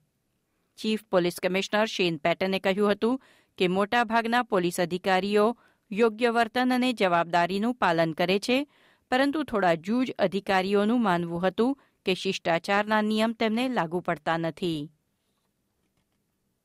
chief police commissioner Shane પેટને કહ્યું હતું કે મોટાભાગના પોલીસ અધિકારીઓ યોગ્ય વર્તન અને જવાબદારીનું પાલન કરે છે પરંતુ થોડા જૂજ અધિકારીઓનું માનવું હતું કે શિષ્ટાચારના નિયમ તેમને લાગુ પડતા નથી